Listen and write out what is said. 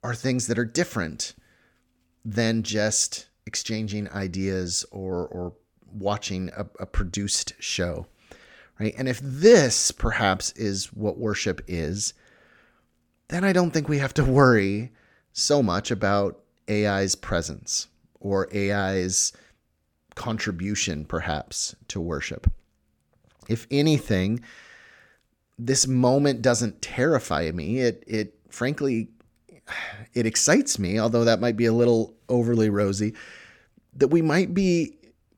are things that are different than just exchanging ideas or or watching a, a produced show. Right? And if this perhaps is what worship is, then I don't think we have to worry so much about AI's presence or AI's contribution perhaps to worship. If anything, this moment doesn't terrify me. It it frankly it excites me although that might be a little overly rosy that we might be